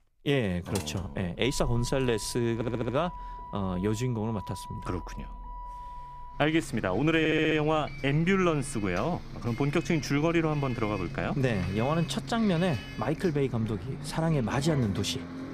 예, 그렇죠. 어. 예, 에이사 건살레스가 어, 여주인공을 맡았습니다. 그렇군요. 알겠습니다. 오늘의 영화 엠뷸런스고요. 그럼 본격적인 줄거리로 한번 들어가 볼까요? 네, 영화는 첫 장면에 마이클 베이 감독이 사랑에 맞지 않는 도시